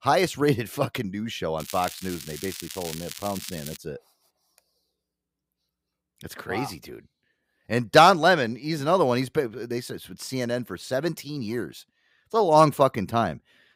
Highest rated fucking news show on Fox News, and they basically told him hey, pound sand. That's it. That's crazy, wow. dude. And Don Lemon, he's another one. He's been they said it's with CNN for 17 years. It's a long fucking time.